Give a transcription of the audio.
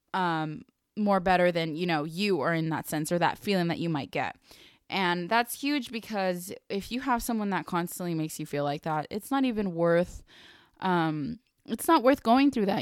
more better than you know you or in that sense or that feeling that you might get and that's huge because if you have someone that constantly makes you feel like that it's not even worth um, it's not worth going through